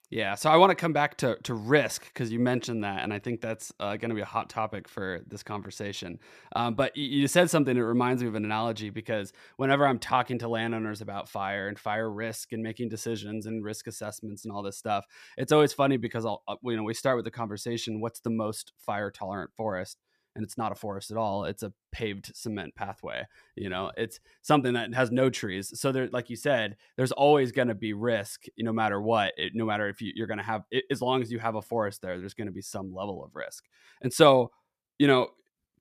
yeah so i want to come back to, to risk because you mentioned that and i think that's uh, going to be a hot topic for this conversation um, but you said something that reminds me of an analogy because whenever i'm talking to landowners about fire and fire risk and making decisions and risk assessments and all this stuff it's always funny because i you know we start with the conversation what's the most fire tolerant forest and it's not a forest at all it's a paved cement pathway you know it's something that has no trees so there, like you said there's always going to be risk you no know, matter what it, no matter if you, you're going to have it, as long as you have a forest there there's going to be some level of risk and so you know